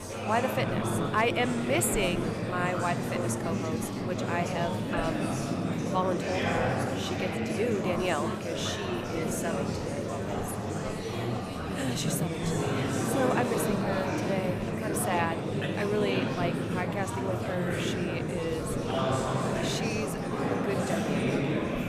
why the fitness? I am missing my Why the Fitness co-host, which I have. Um, Vollen told her she gets to do Danielle because she is subbing today because uh, she's subbing today. So I'm missing her today. I'm kind of sad. I really like podcasting with her. She is uh, she's a good dynamic.